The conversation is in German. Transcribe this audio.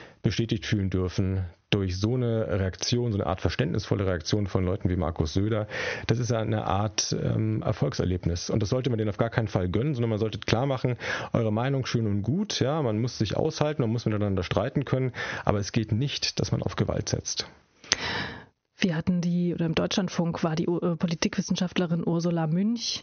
bestätigt fühlen dürfen durch so eine Reaktion, so eine Art verständnisvolle Reaktion von Leuten wie Markus Söder. Das ist ja eine Art ähm, Erfolgserlebnis. Und das sollte man denen auf gar keinen Fall gönnen, sondern man sollte klar machen, eure Meinung schön und gut, ja, man muss sich aushalten, man muss miteinander streiten können, aber es geht nicht, dass man auf Gewalt setzt. Wir hatten die oder im Deutschlandfunk war die Politikwissenschaftlerin Ursula Münch